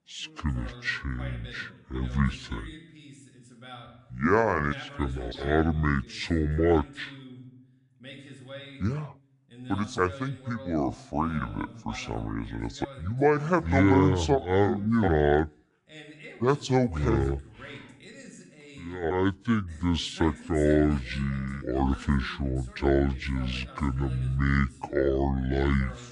it's gonna change everything yeah and it's gonna automate so much yeah but it's i think people are afraid of it for some reason it's like you might have to yeah, learn something I, you not. that's okay yeah. yeah i think this technology artificial intelligence is gonna make our